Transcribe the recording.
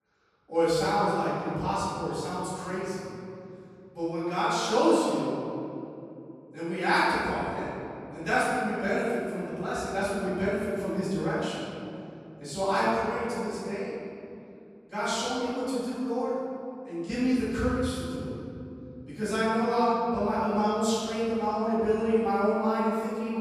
Or it sounds like impossible or it sounds crazy. But when God shows you and we act upon it, and that's where we benefit from the blessing. That's when we benefit from His direction. And so I pray to this day God, show me what to do, Lord, and give me the courage to do it. Because I know, out of my, my own strength and my own ability and my own mind and thinking,